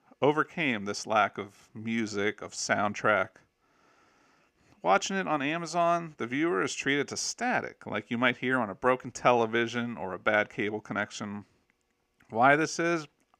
overcame this lack of music, of soundtrack. Watching it on Amazon, the viewer is treated to static, like you might hear on a broken television or a bad cable connection. Why this is,